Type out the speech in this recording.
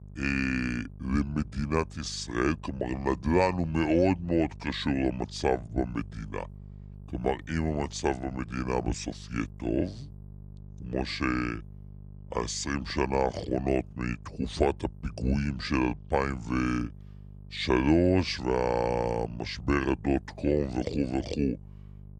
למדינת ישראל, כלומר נדל"ן הוא מאוד מאוד קשור למצב במדינה. כלומר, אם המצב במדינה בסוף יהיה טוב, כמו שה-20 שנה האחרונות מתקופת הפיגועים של 2003 והמשבר ה-dotcom וכו' וכו',